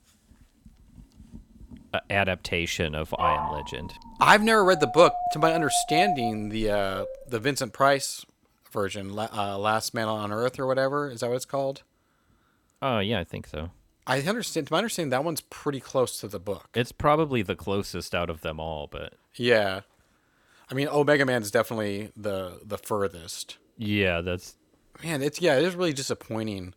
adaptation of *I Am Legend*. I've never read the book. To my understanding, the uh, the Vincent Price version, uh, *Last Man on Earth* or whatever is that what it's called? Oh uh, yeah, I think so. I understand to my understanding, that one's pretty close to the book. It's probably the closest out of them all, but yeah I mean Omega Man's definitely the the furthest yeah that's man it's yeah it is really disappointing